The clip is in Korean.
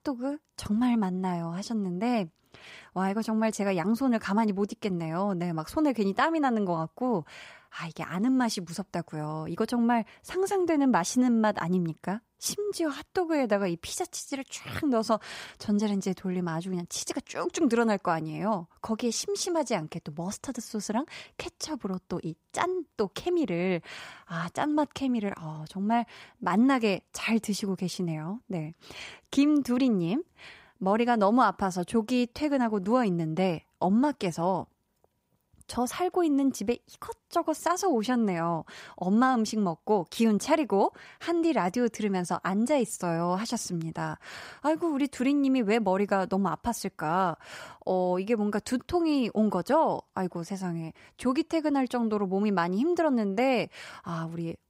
정말 많나요 하셨는데, 와, 이거 정말 제가 양손을 가만히 못있겠네요 네, 막 손에 괜히 땀이 나는 것 같고. 아, 이게 아는 맛이 무섭다구요. 이거 정말 상상되는 맛있는 맛 아닙니까? 심지어 핫도그에다가 이 피자 치즈를 쫙 넣어서 전자레인지에 돌리면 아주 그냥 치즈가 쭉쭉 늘어날 거 아니에요? 거기에 심심하지 않게 또 머스타드 소스랑 케첩으로 또이짠또 케미를, 아, 짠맛 케미를, 어, 아, 정말 만나게 잘 드시고 계시네요. 네. 김두리님, 머리가 너무 아파서 조기 퇴근하고 누워있는데 엄마께서 저 살고 있는 집에 이것저것 싸서 오셨네요. 엄마 음식 먹고 기운 차리고 한디 라디오 들으면서 앉아 있어요 하셨습니다. 아이고 우리 두이 님이 왜 머리가 너무 아팠을까? 어 이게 뭔가 두통이 온 거죠? 아이고 세상에. 조기 퇴근할 정도로 몸이 많이 힘들었는데 아 우리